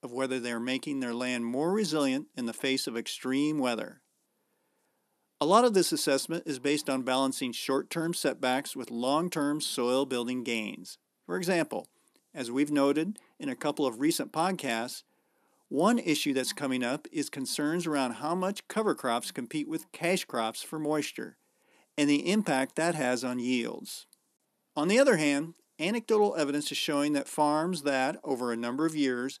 of whether they are making their land more resilient in the face of extreme weather. A lot of this assessment is based on balancing short term setbacks with long term soil building gains. For example, as we've noted in a couple of recent podcasts, one issue that's coming up is concerns around how much cover crops compete with cash crops for moisture and the impact that has on yields. On the other hand, anecdotal evidence is showing that farms that, over a number of years,